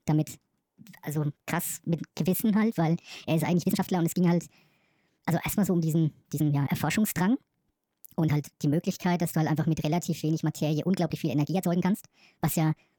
damit also krass mit Gewissen halt, weil er ist eigentlich Wissenschaftler und es ging halt also erstmal so um diesen, diesen ja, Erforschungsdrang und halt die Möglichkeit, dass du halt einfach mit relativ wenig Materie unglaublich viel Energie erzeugen kannst, was ja